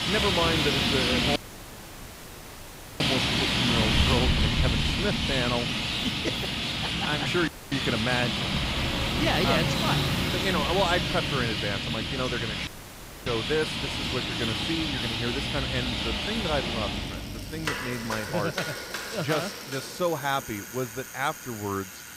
never mind that it's a almost 15 year old girl in a kevin smith panel i'm sure you can imagine yeah, yeah, um, it's fine. But you know, well, I prepped her in advance. I'm like, you know, they're gonna show this. This is what you're gonna see. You're gonna hear this kind of. And the thing that I love, Trent, the thing that made my heart just, uh-huh. just so happy was that afterwards,